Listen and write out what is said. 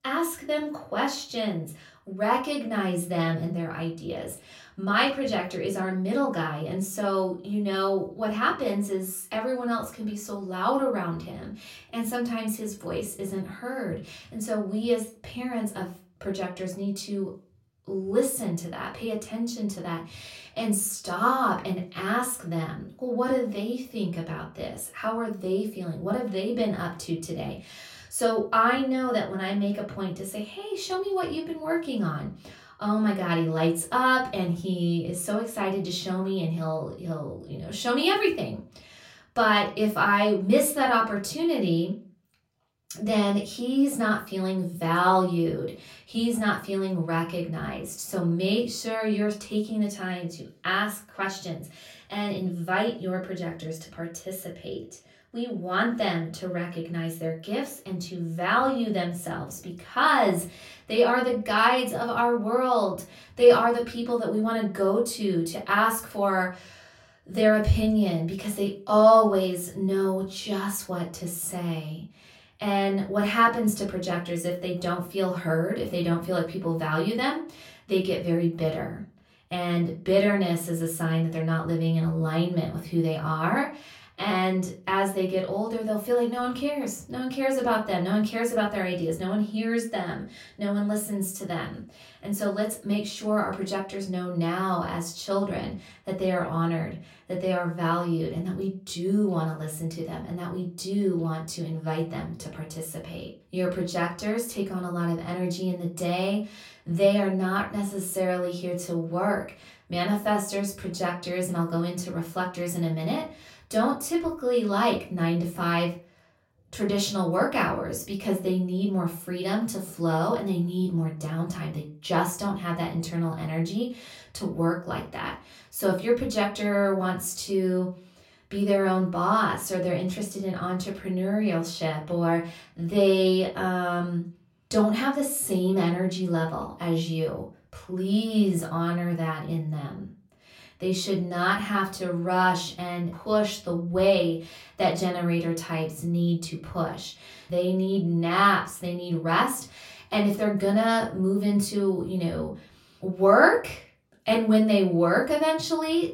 Ask them questions. Recognize them and their ideas. My projector is our middle guy. And so, you know, what happens is everyone else can be so loud around him. And sometimes his voice isn't heard. And so, we as parents of projectors need to listen to that pay attention to that and stop and ask them well what do they think about this how are they feeling what have they been up to today so i know that when i make a point to say hey show me what you've been working on oh my god he lights up and he is so excited to show me and he'll he'll you know show me everything but if i miss that opportunity then he's not feeling valued. He's not feeling recognized. So make sure you're taking the time to ask questions and invite your projectors to participate. We want them to recognize their gifts and to value themselves because they are the guides of our world. They are the people that we want to go to to ask for their opinion because they always know just what to say. And what happens to projectors if they don't feel heard, if they don't feel like people value them, they get very bitter. And bitterness is a sign that they're not living in alignment with who they are. And as they get older, they'll feel like no one cares. No one cares about them. No one cares about their ideas. No one hears them. No one listens to them. And so let's make sure our projectors know now as children that they are honored, that they are valued, and that we do want to listen to them and that we do want to invite them to participate. Your projectors take on a lot of energy in the day. They are not necessarily here to work. Manifestors, projectors, and I'll go into reflectors in a minute, don't typically like nine to five traditional work hours because they need more freedom to flow and they need more downtime. They just don't have that internal energy to work like that. So if your projector wants to, be their own boss or they're interested in entrepreneurship or they um, don't have the same energy level as you please honor that in them they should not have to rush and push the way that generator types need to push they need naps they need rest and if they're gonna move into you know work and when they work eventually,